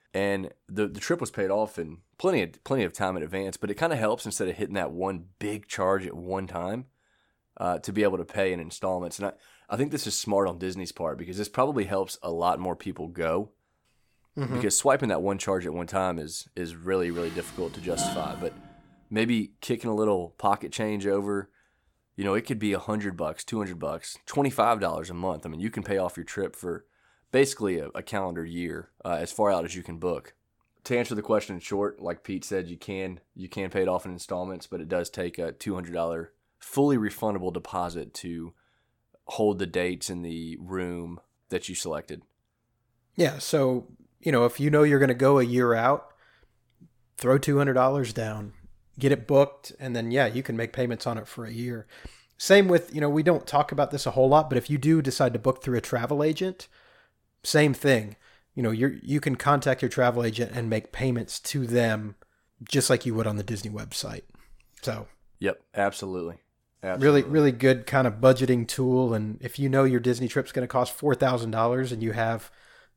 and the the trip was paid off in plenty of plenty of time in advance. But it kind of helps instead of hitting that one big charge at one time uh, to be able to pay in an installments. So and I think this is smart on Disney's part because this probably helps a lot more people go. Mm-hmm. Because swiping that one charge at one time is is really really difficult to justify. But maybe kicking a little pocket change over, you know, it could be hundred bucks, two hundred bucks, twenty five dollars a month. I mean, you can pay off your trip for basically a, a calendar year uh, as far out as you can book. To answer the question in short, like Pete said, you can you can pay it off in installments, but it does take a two hundred dollar fully refundable deposit to. Hold the dates in the room that you selected. Yeah. So, you know, if you know you're gonna go a year out, throw two hundred dollars down, get it booked, and then yeah, you can make payments on it for a year. Same with, you know, we don't talk about this a whole lot, but if you do decide to book through a travel agent, same thing. You know, you you can contact your travel agent and make payments to them just like you would on the Disney website. So Yep, absolutely. Absolutely. really really good kind of budgeting tool and if you know your disney trip's going to cost $4000 and you have